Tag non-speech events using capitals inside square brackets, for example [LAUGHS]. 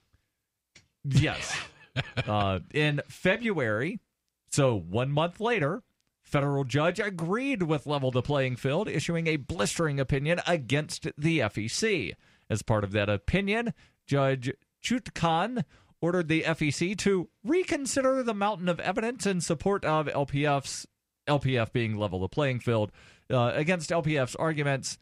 Yes. [LAUGHS] uh, in February, so one month later, Federal judge agreed with level the playing field, issuing a blistering opinion against the FEC. As part of that opinion, Judge Chutkan ordered the FEC to reconsider the mountain of evidence in support of LPF's, LPF being level the playing field, uh, against LPF's arguments